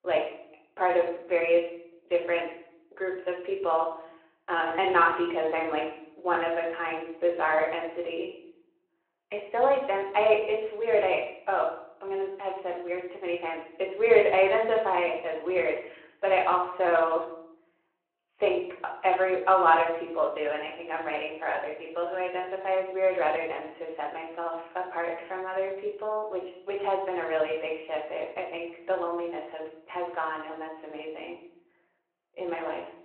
like part of various different groups of people um, and not because i'm like one of a kind bizarre entity i still identify it's weird i oh i'm gonna have said weird too many times it's weird i identify as weird but i also think every a lot of people do and i think i'm writing for other people who identify as weird rather than to set myself apart from other people which which has been a really big shift i i think the loneliness has has gone and that's amazing in my life.